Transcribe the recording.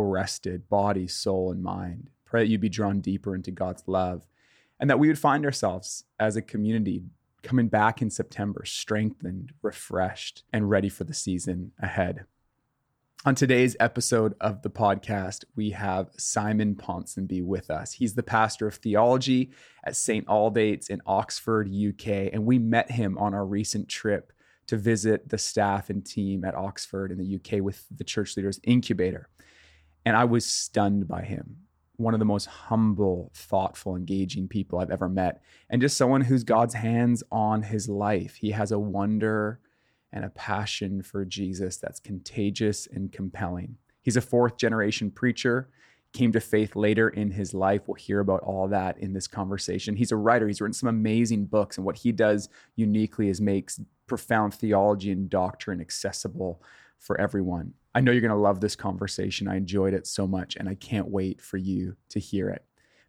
rested, body, soul, and mind. Pray that you'd be drawn deeper into God's love and that we would find ourselves as a community coming back in September, strengthened, refreshed, and ready for the season ahead. On today's episode of the podcast, we have Simon Ponson be with us. He's the pastor of theology at St. Aldates in Oxford, UK. And we met him on our recent trip to visit the staff and team at Oxford in the UK with the church leader's incubator. And I was stunned by him. One of the most humble, thoughtful, engaging people I've ever met, and just someone who's God's hands on his life. He has a wonder and a passion for Jesus that's contagious and compelling. He's a fourth generation preacher, came to faith later in his life. We'll hear about all that in this conversation. He's a writer. He's written some amazing books and what he does uniquely is makes profound theology and doctrine accessible for everyone. I know you're going to love this conversation. I enjoyed it so much and I can't wait for you to hear it.